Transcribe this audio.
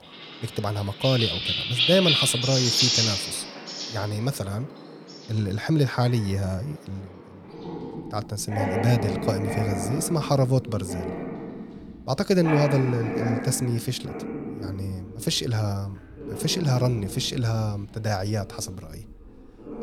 بكتب عنها مقاله او كذا بس دائما حسب رايي في تنافس يعني مثلا الحملة الحالية هاي اللي نسميها الإبادة القائمة في غزة اسمها حرفوت برزيل بعتقد إنه هذا التسمية فشلت يعني ما فيش إلها ما فيش إلها رنة فيش إلها تداعيات حسب